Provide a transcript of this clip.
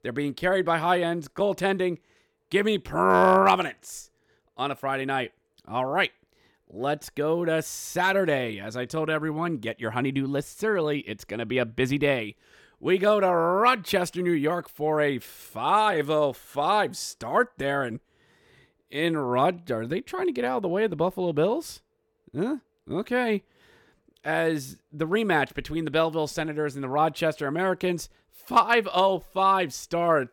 they're being carried by high-ends, goaltending. Give me prominence on a Friday night. All right, let's go to Saturday as I told everyone get your honeydew lists early. It's gonna be a busy day. We go to Rochester New York for a 505 start there and in, in Rod, are they trying to get out of the way of the Buffalo Bills? Huh? okay. as the rematch between the Belleville Senators and the Rochester Americans, 505 start